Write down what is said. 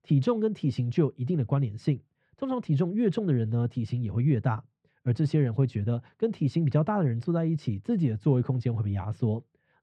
体重跟体型就有一定的关联性，通常体重越重的人呢，体型也会越大。而这些人会觉得，跟体型比较大的人坐在一起，自己的座位空间会被压缩